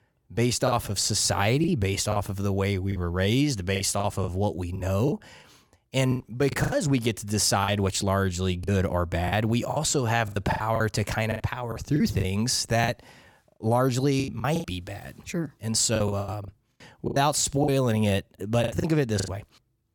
based off of society, based off of the way we were raised, based off of what we know. And because we get to decide what's largely good or bad, we also have the power to kind of power through things that Largely might be bad, sure. and so, um, without spoiling it, but think of it this way.